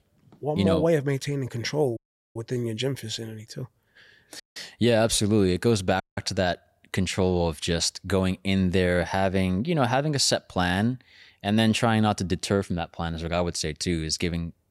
one more know, way of maintaining control within your gym facility too yeah absolutely it goes back to that control of just going in there having you know having a set plan and then trying not to deter from that plan is what i would say too is giving